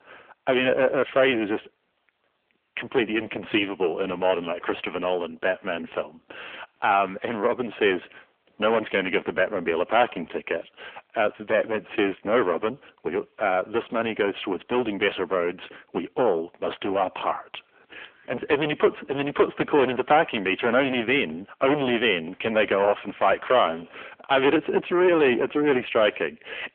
I mean, a, a phrase is just completely inconceivable in a modern, like Christopher Nolan Batman film. Um, and Robin says, "No one's going to give the Batman Batmobile a parking ticket." Uh, Batman says, "No, Robin. We, uh, this money goes towards building better roads. We all must do our part." And, and then he puts and then he puts the coin in the parking meter, and only then, only then, can they go off and fight crime. I mean, it's it's really it's really striking,